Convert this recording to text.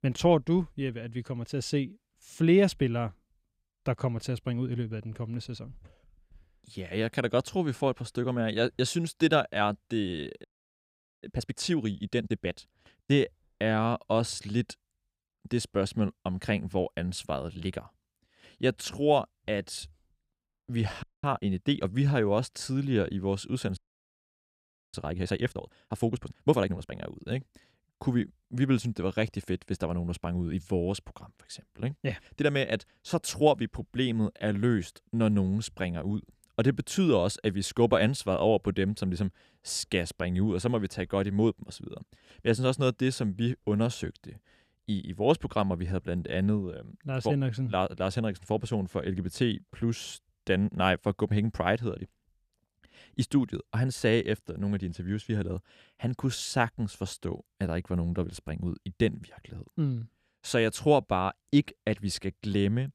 Men tror du, Jeppe, at vi kommer til at se flere spillere, der kommer til at springe ud i løbet af den kommende sæson? Ja, jeg kan da godt tro, at vi får et par stykker mere. Jeg, jeg, synes, det der er det perspektivrige i den debat, det er også lidt det spørgsmål omkring, hvor ansvaret ligger. Jeg tror, at vi har en idé, og vi har jo også tidligere i vores udsendelserække her i efteråret, har fokus på, sådan, hvorfor er der ikke nogen, der springer ud? Ikke? Kunne vi, vi ville synes, det var rigtig fedt, hvis der var nogen, der sprang ud i vores program, for eksempel. Ikke? Yeah. Det der med, at så tror vi, problemet er løst, når nogen springer ud. Og det betyder også, at vi skubber ansvaret over på dem, som ligesom skal springe ud, og så må vi tage godt imod dem osv. Men jeg synes også noget af det, som vi undersøgte i, i vores programmer, vi havde blandt andet øh, Lars, for, Henriksen. Lars, Lars Henriksen, forperson for LGBT, plus den, nej, for Copenhagen Pride hedder det, i studiet. Og han sagde efter nogle af de interviews, vi havde lavet, han kunne sagtens forstå, at der ikke var nogen, der ville springe ud i den virkelighed. Mm. Så jeg tror bare ikke, at vi skal glemme,